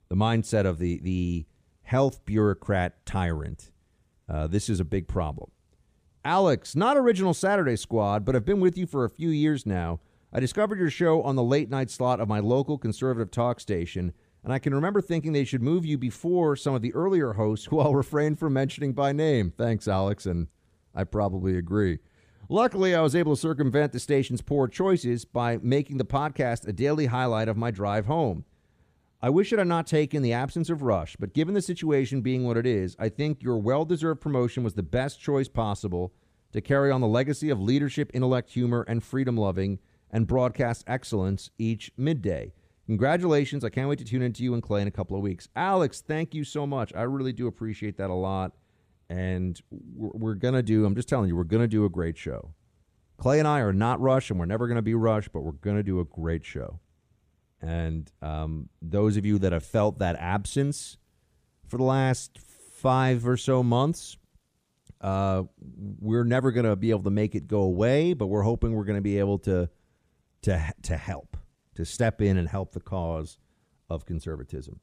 the mindset of the, the health bureaucrat tyrant uh, this is a big problem alex not original saturday squad but i've been with you for a few years now i discovered your show on the late night slot of my local conservative talk station and i can remember thinking they should move you before some of the earlier hosts who i'll refrain from mentioning by name thanks alex and i probably agree luckily i was able to circumvent the station's poor choices by making the podcast a daily highlight of my drive home. I wish it had not taken the absence of Rush, but given the situation being what it is, I think your well deserved promotion was the best choice possible to carry on the legacy of leadership, intellect, humor, and freedom loving and broadcast excellence each midday. Congratulations. I can't wait to tune into you and Clay in a couple of weeks. Alex, thank you so much. I really do appreciate that a lot. And we're going to do, I'm just telling you, we're going to do a great show. Clay and I are not Rush, and we're never going to be Rush, but we're going to do a great show. And um, those of you that have felt that absence for the last five or so months, uh, we're never going to be able to make it go away, but we're hoping we're going to be able to to to help, to step in and help the cause of conservatism.